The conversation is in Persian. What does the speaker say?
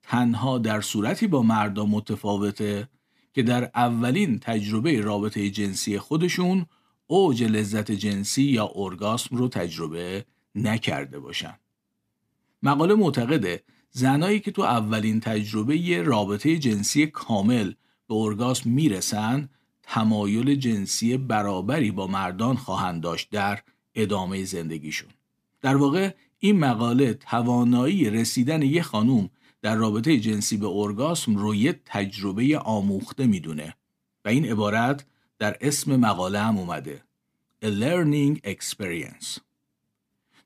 تنها در صورتی با مردا متفاوته که در اولین تجربه رابطه جنسی خودشون اوج لذت جنسی یا اورگاسم رو تجربه نکرده باشن. مقاله معتقده زنایی که تو اولین تجربه رابطه جنسی کامل به اورگاسم میرسن تمایل جنسی برابری با مردان خواهند داشت در ادامه زندگیشون. در واقع این مقاله توانایی رسیدن یک خانوم در رابطه جنسی به ارگاسم روی تجربه آموخته میدونه و این عبارت در اسم مقاله هم اومده. A learning experience.